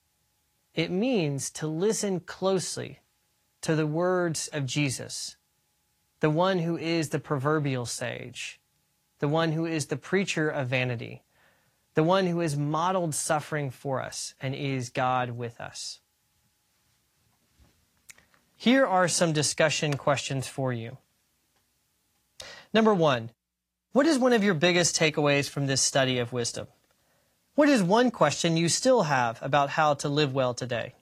it means to listen closely to the words of Jesus, the one who is the proverbial sage, the one who is the preacher of vanity, the one who has modeled suffering for us and is God with us. Here are some discussion questions for you. Number one, what is one of your biggest takeaways from this study of wisdom? What is one question you still have about how to live well today?